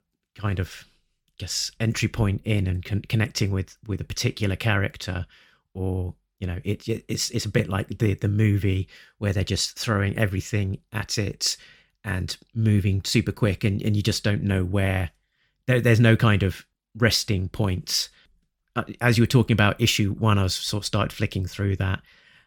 kind of I guess entry point in and con- connecting with with a particular character or you know it it's it's a bit like the the movie where they're just throwing everything at it and moving super quick and and you just don't know where there, there's no kind of resting points as you were talking about issue 1 i was sort of started flicking through that